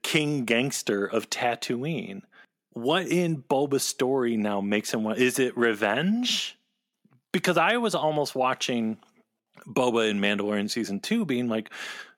king gangster of Tatooine? What in Boba's story now makes him want. Is it revenge? Because I was almost watching Boba in Mandalorian season two being like,